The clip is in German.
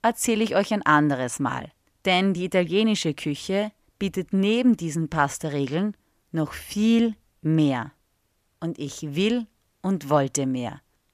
erzähle ich euch ein anderes Mal. Denn die italienische Küche bietet neben diesen Pasta-Regeln noch viel mehr. Und ich will und wollte mehr.